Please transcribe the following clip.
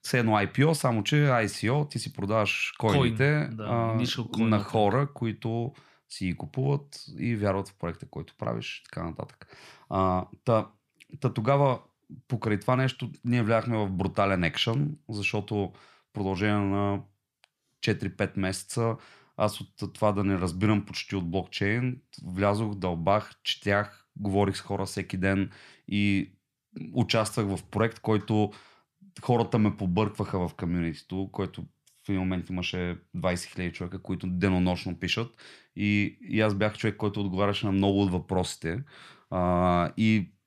С едно IPO, само че ICO, ти си продаваш коините Кой. да. на хора, които си ги купуват и вярват в проекта, който правиш, и така нататък. А, та, та тогава, покрай това нещо, ние вляхме в брутален екшън защото в продължение на 4-5 месеца, аз от това да не разбирам почти от блокчейн, влязох, дълбах, четях, говорих с хора всеки ден и участвах в проект, който. Хората ме побъркваха в комьюнитито, който в момент имаше 20 000 човека, които денонощно пишат, и, и аз бях човек, който отговаряше на много от въпросите. А, и